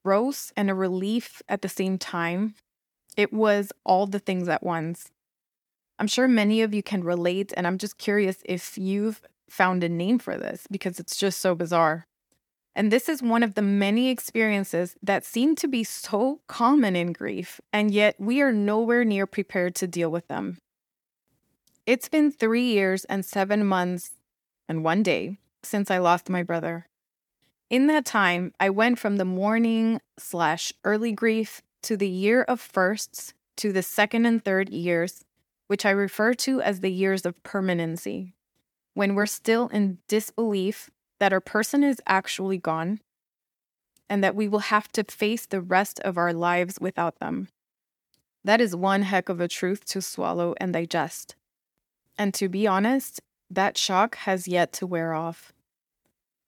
and a relief at the same time. It was all the things at once. I'm sure many of you can relate, and I'm just curious if you've found a name for this because it's just so bizarre. And this is one of the many experiences that seem to be so common in grief, and yet we are nowhere near prepared to deal with them. It's been three years and seven months and one day since I lost my brother. In that time, I went from the morning/slash early grief to the year of firsts to the second and third years, which I refer to as the years of permanency, when we're still in disbelief. That our person is actually gone, and that we will have to face the rest of our lives without them. That is one heck of a truth to swallow and digest. And to be honest, that shock has yet to wear off.